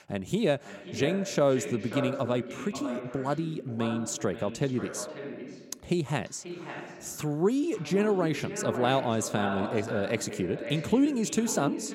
And here, Zheng shows the beginning of a pretty bloody mean streak. I'll tell you this. He has. Three generations of Lao Ai's family ex- uh, executed, including his two sons,